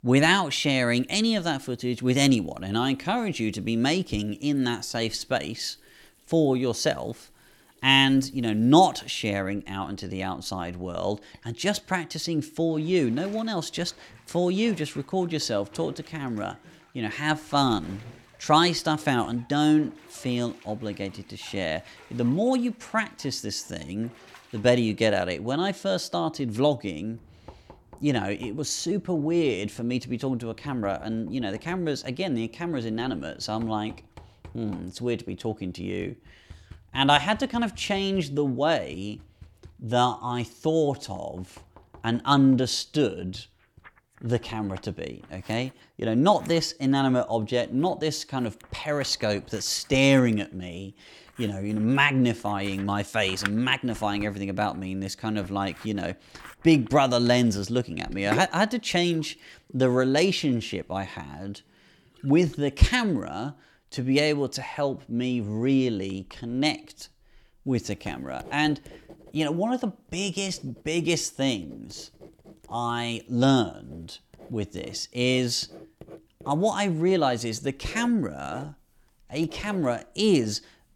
without sharing any of that footage with anyone and i encourage you to be making in that safe space for yourself and you know not sharing out into the outside world and just practicing for you no one else just for you just record yourself talk to camera you know have fun try stuff out and don't feel obligated to share the more you practice this thing the better you get at it. When I first started vlogging, you know, it was super weird for me to be talking to a camera. And, you know, the cameras, again, the camera's inanimate. So I'm like, hmm, it's weird to be talking to you. And I had to kind of change the way that I thought of and understood the camera to be, okay? You know, not this inanimate object, not this kind of periscope that's staring at me. You know, you know, magnifying my face and magnifying everything about me in this kind of like, you know, big brother lenses looking at me. I had to change the relationship I had with the camera to be able to help me really connect with the camera. And, you know, one of the biggest, biggest things I learned with this is and what I realized is the camera, a camera is.